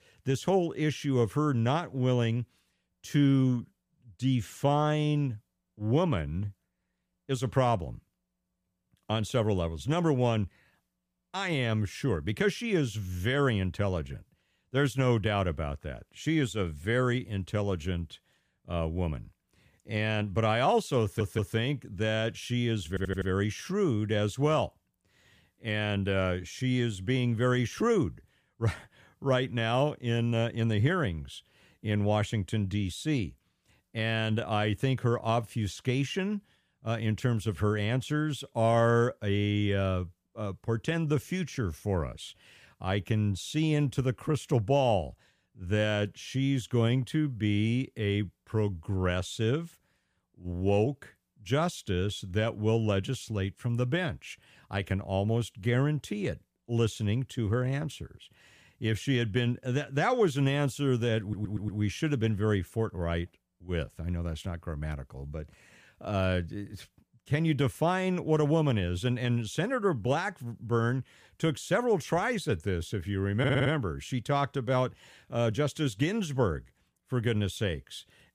this whole issue of her not willing to define woman is a problem on several levels. Number one, I am sure because she is very intelligent. There's no doubt about that. She is a very intelligent uh, woman and but i also think that she is very shrewd as well and uh, she is being very shrewd r- right now in, uh, in the hearings in washington d.c and i think her obfuscation uh, in terms of her answers are a uh, uh, portend the future for us i can see into the crystal ball that she's going to be a progressive Woke justice that will legislate from the bench. I can almost guarantee it. Listening to her answers, if she had been, that, that was an answer that we should have been very forthright with. I know that's not grammatical, but uh, can you define what a woman is? And, and Senator Blackburn took several tries at this. If you remember, she talked about uh, Justice Ginsburg. For goodness sakes